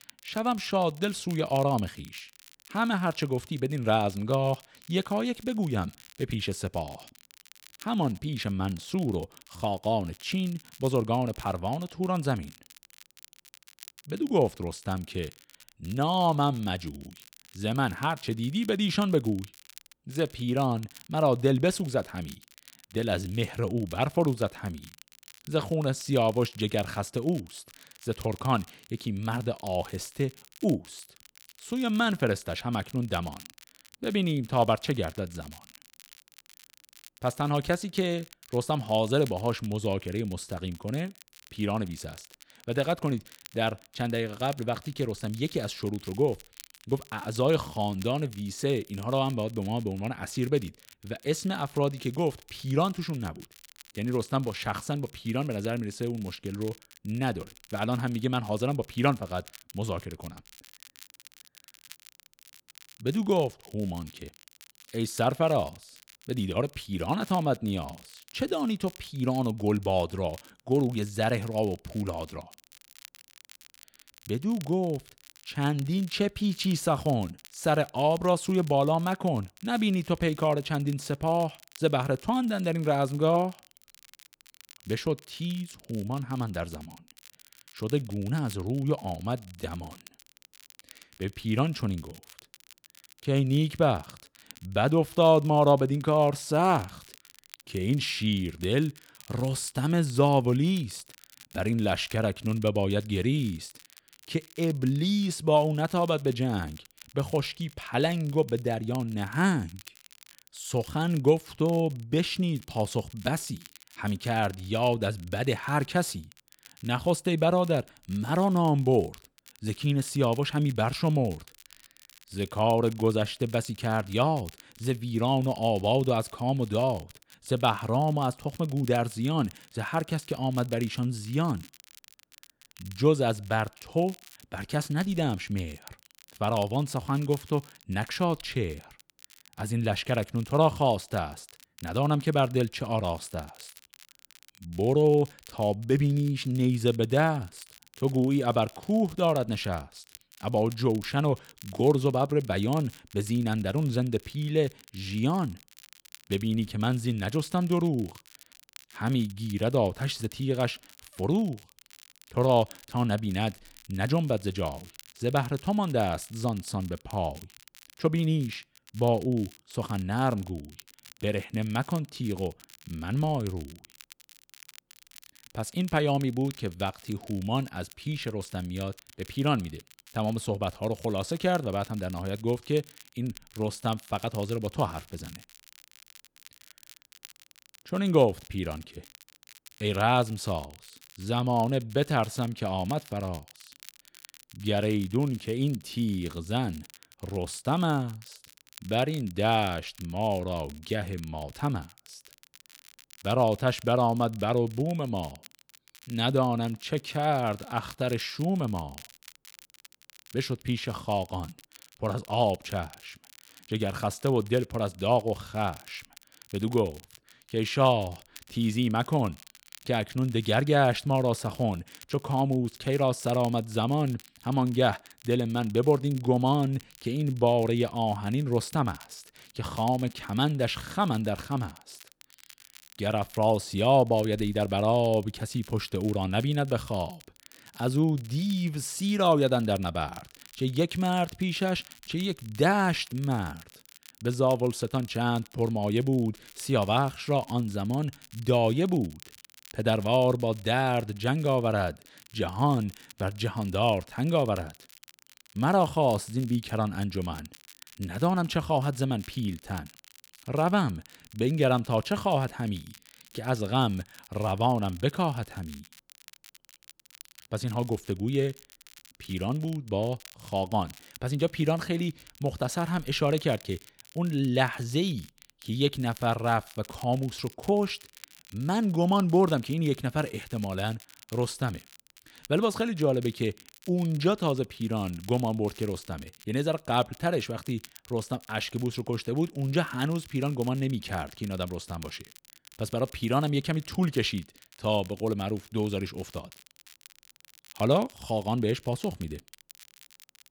شوم شاد دل سوی آرام خیش همه هرچه گفتی بدین رزمگاه یکایک بگویم به پیش سپاه همان پیش منصور و خاقان چین بزرگان پروان و توران زمین به دو گفت رستم که نامم مجوی ز من هر چه دیدی به بگوی ز پیران مرا دل بسوزد همی دل از مهر او برفروزد همی ز خون سیاوش جگر خسته اوست ز ترکان یکی مرد آهسته اوست سوی من فرستش هم اکنون دمان ببینیم تا بر چه گردد زمان پس تنها کسی که رستم حاضر باهاش مذاکره مستقیم کنه پیران ویسه است و دقت کنید در چند دقیقه قبل وقتی که رستم یکی از شروط رو گفت گفت اعضای خاندان ویسه اینها رو هم باید به ما به عنوان اسیر بدید و اسم افرادی که گفت پیران توشون نبود یعنی رستم با شخصا با پیران به نظر میرسه اون مشکل رو نداره و الان هم میگه من حاضرم با پیران فقط مذاکره کنم بدو گفت هومان که ای سرفراز به دیدار پیرانت آمد نیاز چه دانی تو پیران و گلباد را گروه گل زره را و پولاد را بدو گفت چندین چه پیچی سخون سر آب را سوی بالا مکن نبینی تو پیکار چندین سپاه ز بحر تو اندن در این رزمگاه بشد تیز هومان همان در زمان شده گونه از روی آمد دمان به پیران چون گفت که نیک بخت بد افتاد ما را بدین کار سخت که این شیردل رستم زاولی است بر این لشکر اکنون به باید گریست که ابلیس با او نتابد به جنگ به خشکی پلنگ و به دریان نهنگ سخن گفت و بشنید پاسخ بسی همی کرد یاد از بد هر کسی نخواسته برادر مرا نام برد زکین سیاوش همی برش و مرد ز کار گذشته بسی کرد یاد ز ویران و آباد و از کام و داد ز بهرام و از تخم گودرزیان ز هر کس که آمد بر ایشان زیان جز از بر تو بر کس ندیدمش مهر فراوان سخن گفت و نکشاد چهر از این لشکر اکنون تو را خواسته است ندانم که بر دل چه آراسته است برو تا ببینیش نیزه به دست تو گویی ابر کوه دارد نشست ابا جوشن و گرز و ببر بیان به زین اندرون زند پیل جیان ببینی که من زین نجستم دروغ همی گیرد آتش ز تیغش فروغ تو را تا نبیند نجم بد ز جای ز بحر تو مانده است زانسان به پای چو بینیش با او سخن نرم گوی برهنه مکن تیغ و من مای روی پس این پیامی بود که وقتی هومان از پیش رستم میاد به پیران میده تمام صحبت ها رو خلاصه کرد و بعد هم در نهایت گفت که این رستم فقط حاضر با تو حرف بزنه چون این گفت پیران که ای رزم ساز زمانه بترسم که آمد فراز گریدون که این تیغ زن رستم است بر این دشت ما را گه ماتم است بر آتش بر آمد بر و بوم ما ندانم چه کرد اختر شوم ما بشد پیش خاقان پر از آب چشم جگر خسته و دل پر از داغ و خشم به دو گفت که شاه تیزی مکن که اکنون دگر گشت ما را سخون چو کاموز کی را سر آمد زمان همانگه دل من ببردین گمان که این باره آهنین رستم است که خام کمندش خم در خم است گرف راسیا باید ای در براب کسی پشت او را نبیند به خواب از او دیو سیر را در نبرد چه یک مرد پیشش چه یک دشت مرد به زاول ستان چند پرمایه بود سیاوخش را آن زمان دایه بود پدروار با درد جنگ آورد جهان بر جهاندار تنگ آورد مرا خواست این بیکران انجمن ندانم چه خواهد زمن پیل تن روم بنگرم تا چه خواهد همی که از غم روانم بکاهد همی پس اینها گفتگوی پیران بود با خاقان پس اینجا پیران خیلی مختصر هم اشاره کرد که اون لحظه ای که یک نفر رفت و کاموس رو کشت من گمان بردم که این یک نفر احتمالا رستمه ولی باز خیلی جالبه که اونجا تازه پیران گمان برد که رستمه یعنی نظر قبل ترش وقتی رستم بوس رو کشته بود اونجا هنوز پیران گمان نمی کرد که این آدم رستم باشه پس برای پیران هم کمی طول کشید تا به قول معروف دوزارش افتاد حالا خاقان بهش پاسخ میده